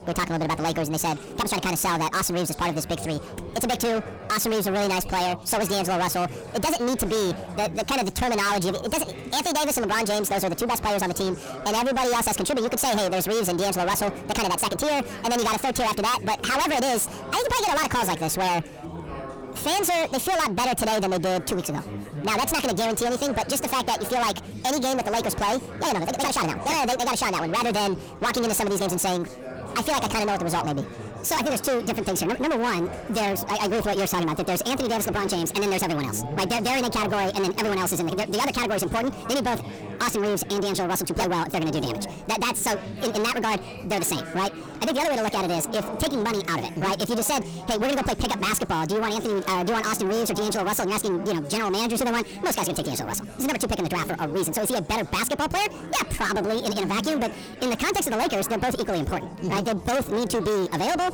we were talking a little bit about the Lakers, and they said Cap was trying to kind of sell that Austin Reeves is part of this big three. It's a big two. Austin Reeves is a really nice player. So is D'Angelo Russell. It doesn't need to be. The, the kind of the terminology of it, it doesn't anthony davis and lebron james those are the two best players on the team and everybody else has contributing you could say hey there's reeves and d'angelo russell they're kind of that second tier and then you got a third tier after that but however it is i think you probably get a lot of calls like this where fans are they feel a lot better today than they did two weeks ago now that's not going to guarantee anything but just the fact that you feel like any game that the lakers play yeah, yeah, no, they they sure. got a shot in that one. Yeah, sure. no, they they got a shot in that one. Rather than walking into some of these games and saying, I feel like I kind of know what the result may be. So I think there's two different things here. Number, number one, there's I, I agree with what you're talking about that there's Anthony Davis, LeBron James, and then there's everyone else. Right? They're they're in a category, and then everyone else is in the the other category is important. They need both Austin Reeves and D'Angelo Russell to play yep. well if they're going to do damage. That that's so in in that regard. They're the same, right? I think the other way to look at it is if taking money out of it, mm-hmm. right? If you just said, hey, we're going to go play pickup basketball, do you want Anthony, or do you want Austin Reeves or D'Angelo Russell? And you're asking, you know, general managers who they want, most guys are going to take D'Angelo Russell. He's the number two pick in the draft for a reason. So is he a better basketball player? Yeah, probably in, in a vacuum. But in the context of the Lakers, they're both equally important, mm-hmm. right? They both need to be available.